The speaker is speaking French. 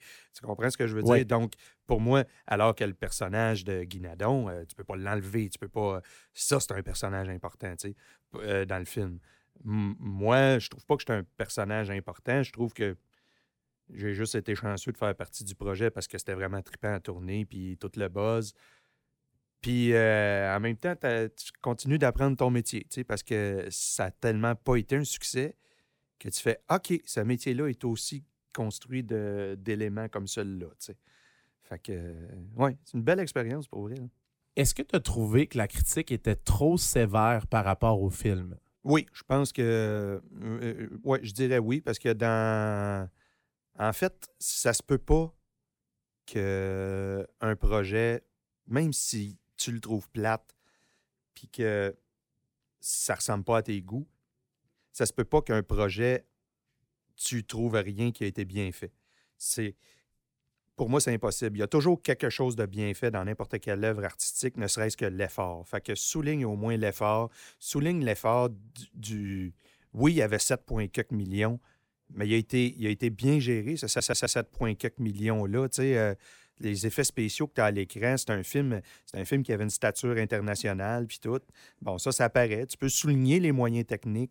tu comprends ce que je veux ouais. dire donc pour moi alors que le personnage de Guinadon euh, tu peux pas l'enlever tu peux pas ça c'est un personnage important euh, dans le film moi je trouve pas que j'étais un personnage important je trouve que j'ai juste été chanceux de faire partie du projet parce que c'était vraiment trippant à tourner puis toute le buzz... Puis, euh, en même temps, tu continues d'apprendre ton métier, tu parce que ça a tellement pas été un succès que tu fais OK, ce métier-là est aussi construit de, d'éléments comme celui-là, tu Fait que, ouais, c'est une belle expérience pour vrai. Hein. Est-ce que tu as trouvé que la critique était trop sévère par rapport au film? Oui, je pense que, euh, ouais, je dirais oui, parce que dans. En fait, ça se peut pas qu'un projet, même si tu le trouves plate, puis que ça ne ressemble pas à tes goûts, ça ne se peut pas qu'un projet, tu trouves rien qui a été bien fait. C'est, pour moi, c'est impossible. Il y a toujours quelque chose de bien fait dans n'importe quelle œuvre artistique, ne serait-ce que l'effort. Fait que souligne au moins l'effort. Souligne l'effort du... du oui, il y avait 7,4 millions, mais il a, été, il a été bien géré, ce 7,4 millions-là, les effets spéciaux que tu as à l'écran c'est un film c'est un film qui avait une stature internationale puis tout bon ça ça apparaît tu peux souligner les moyens